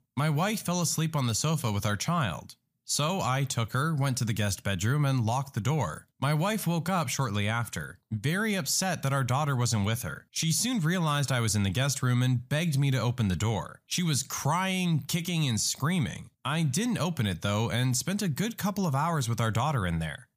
My wife fell asleep on the sofa with our child, so I took her, went to the guest bedroom, and locked the door. My wife woke up shortly after, very upset that our daughter wasn't with her. She soon realized I was in the guest room and begged me to open the door. She was crying, kicking, and screaming. I didn't open it though and spent a good couple of hours with our daughter in there.